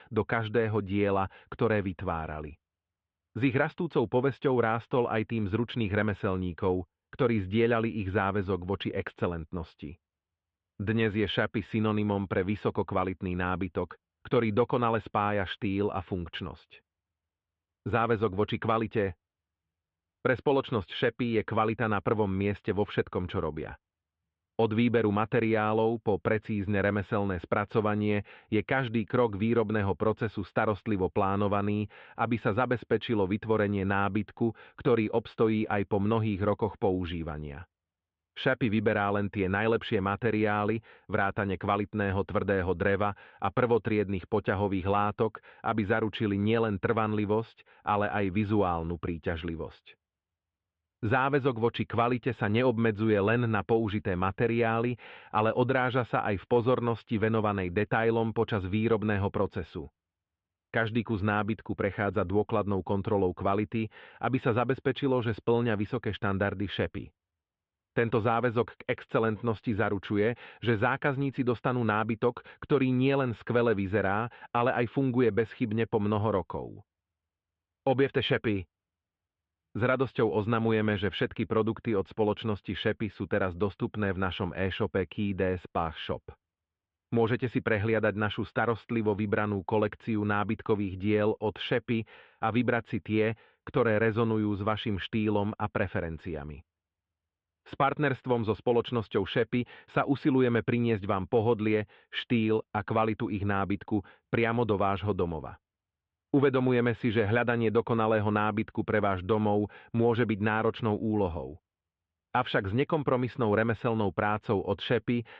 do každého diela, ktoré vytvárali. Z ich rastúcou povesťou rástol aj tým zručných remeselníkov, ktorí zdieľali ich záväzok voči excelentnosti. Dnes je šapy synonymom pre vysokokvalitný nábytok, ktorý dokonale spája štýl a funkčnosť. Záväzok voči kvalite Pre spoločnosť šepy je kvalita na prvom mieste vo všetkom, čo robia. Od výberu materiálov po precízne remeselné spracovanie je každý krok výrobného procesu starostlivo plánovaný, aby sa zabezpečilo vytvorenie nábytku, ktorý obstojí aj po mnohých rokoch používania. Šapi vyberá len tie najlepšie materiály, vrátane kvalitného tvrdého dreva a prvotriednych poťahových látok, aby zaručili nielen trvanlivosť, ale aj vizuálnu príťažlivosť. Záväzok voči kvalite sa neobmedzuje len na použité materiály, ale odráža sa aj v pozornosti venovanej detailom počas výrobného procesu. Každý kus nábytku prechádza dôkladnou kontrolou kvality, aby sa zabezpečilo, že splňa vysoké štandardy šepy. Tento záväzok k excelentnosti zaručuje, že zákazníci dostanú nábytok, ktorý nielen skvele vyzerá, ale aj funguje bezchybne po mnoho rokov. Objevte šepy! S radosťou oznamujeme, že všetky produkty od spoločnosti Shepy sú teraz dostupné v našom e-shope KID Spa Shop. Môžete si prehliadať našu starostlivo vybranú kolekciu nábytkových diel od Shepy a vybrať si tie, ktoré rezonujú s vašim štýlom a preferenciami. S partnerstvom so spoločnosťou Shepy sa usilujeme priniesť vám pohodlie, štýl a kvalitu ich nábytku priamo do vášho domova. Uvedomujeme si, že hľadanie dokonalého nábytku pre váš domov môže byť náročnou úlohou. Avšak s nekompromisnou remeselnou prácou od Šepy